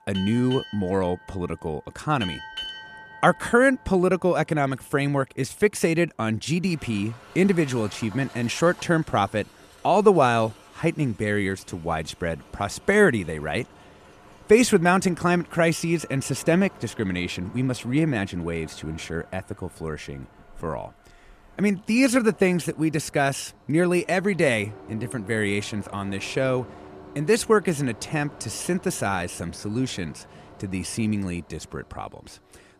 a new moral political economy. Our current political economic framework is fixated on GDP, individual achievement, and short term profit, all the while heightening barriers to widespread prosperity, they write. Faced with mounting climate crises and systemic discrimination, we must reimagine ways to ensure ethical flourishing for all. I mean, these are the things that we discuss nearly every day in different variations on this show. And this work is an attempt to synthesize some solutions to these seemingly disparate problems.